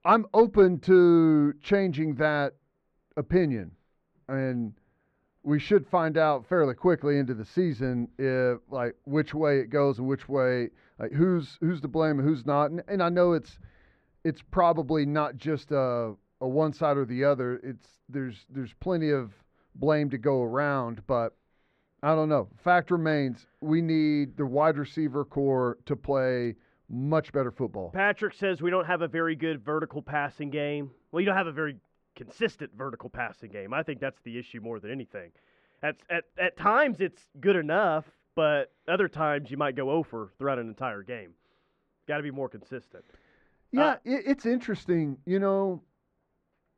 I'm open to changing that opinion. And. We should find out fairly quickly into the season, if like which way it goes and which way, like who's who's to blame and who's not. And, and I know it's it's probably not just a, a one side or the other. It's there's there's plenty of blame to go around. But I don't know. Fact remains, we need the wide receiver core to play much better football. Patrick says we don't have a very good vertical passing game. Well, you don't have a very consistent vertical passing game I think that's the issue more than anything that's at, at times it's good enough but other times you might go over throughout an entire game got to be more consistent yeah uh, it's interesting you know